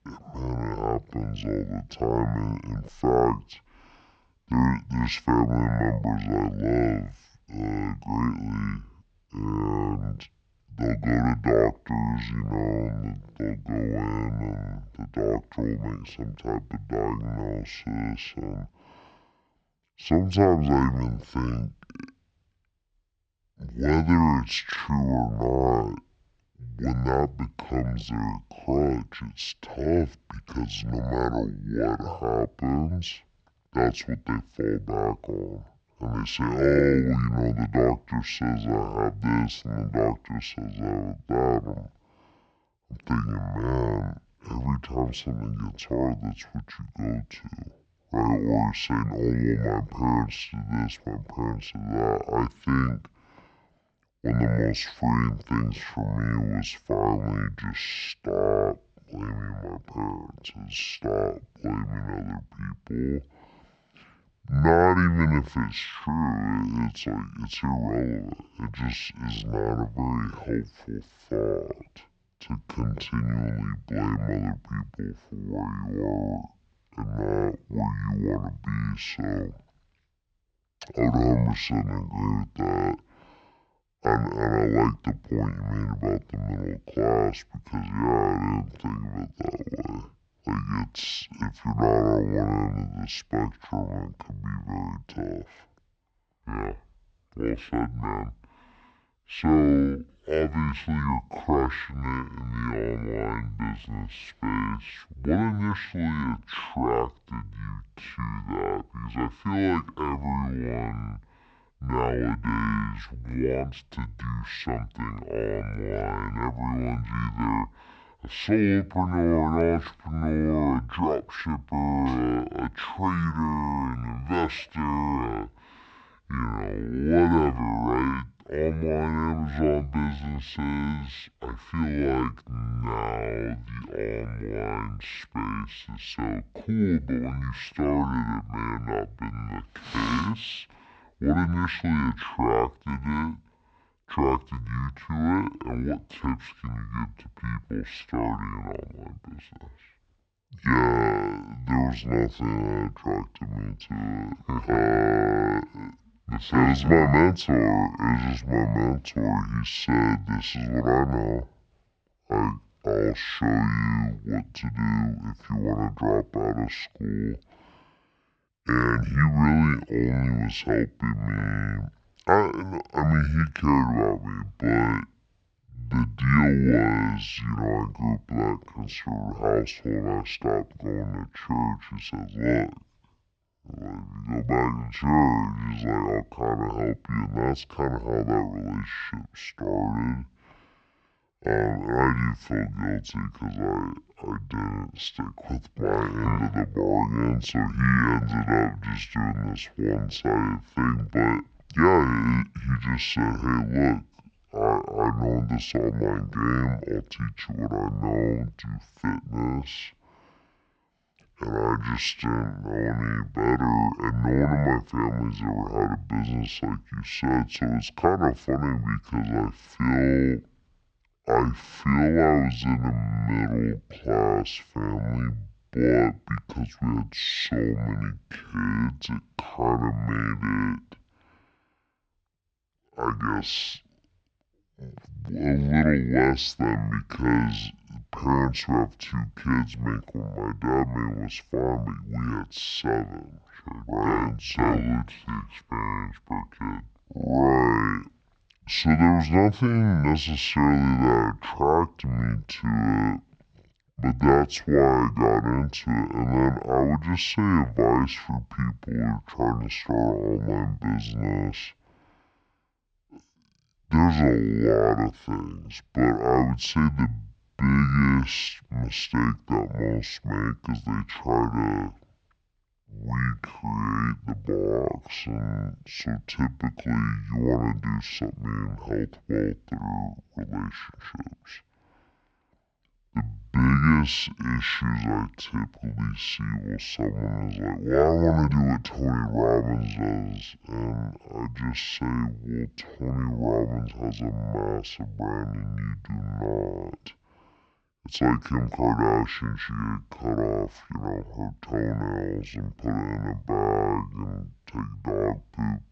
it, man, it happens all the time. In, in fact, there there's family members I love uh, greatly, and they'll go to doctors, you know, and they'll go in and the doctor will make some type of diagnosis. And sometimes I even think whether it's true or not, when that becomes their crutch, it's tough because no matter what happens, that's what they fall back on and they say oh well you know the doctor says i have this and the doctor says i have that I'm, I'm thinking man every time something gets hard that's what you go to right or you're saying oh well my parents did this my parents did that i think one of the most freeing things for me was finally just stop blaming my parents and stop blaming other people not even if it's true it's like it's irrelevant it just is not a very helpful thought to continually blame other people for where you are and not where you want to be so i would 100% agree with that and, and I like the point you made about the middle class because yeah, I didn't think of it that way. Like it's if you're not on one end of the spectrum, it could be very tough. Yeah. Well said, man. So obviously you're crushing it in the online business space. What initially attracted you to that? Because I feel like everyone nowadays wants to do something online. Everyone's either a solopreneur, an entrepreneur, a dropshipper, a, a trader, an investor, a you know whatever right online amazon businesses i feel like now the online space is so cool but when you started it may have not been the case what initially attracted it attracted you to it and what tips can you give to people starting an online business yeah there was nothing that attracted me to it uh, it was my mentor it was just my mentor he said this is what i know I, i'll show you what to do if you want to drop out of school and he really only was helping me i, I mean he cared about me but the deal was you know i grew up in that conservative household and i stopped going to church he says look like, if you go back to church he's like i'll kind of help you and that's kind of how that relationship started um, and i do feel guilty because i i didn't stick with my end of the bargain so he ended up just doing this one-sided thing but yeah it, he just said hey look I, I know this online game i'll teach you what i know do fitness and i just didn't know any better and no one in my family's ever had a business like you said so it's kind of funny because i feel I feel I was in a middle class family, but because we had so many kids, it kind of made it, I guess, a little less than because parents who have two kids make what my dad made was fine, but we had seven, sure. right? D- and so Dilutes the experience per kid, right? So there was nothing necessarily that attracted me to it, but that's why I got into it. And then I would just say advice for people who are trying to start an online business: there's a lot of things, but I would say the biggest mistake that most make is they try to. Recreate the box, and so typically you want to do something in health, wealth, or relationships. The biggest issues I typically see will someone is like, "Well, I want to do what Tony Robbins does," and I just say, "Well, Tony Robbins has a massive brand, and you do not. It's like Kim Kardashian; she could cut off, you know, her toenails and put it in a bag and take dog poop